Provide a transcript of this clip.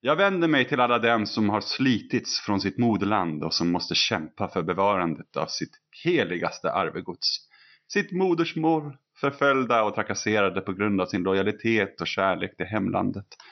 Jag vänder mig till alla dem som har slitits från sitt moderland och som måste kämpa för bevarandet av sitt heligaste arvegods. Sitt modersmål, förföljda och trakasserade på grund av sin lojalitet och kärlek till hemlandet.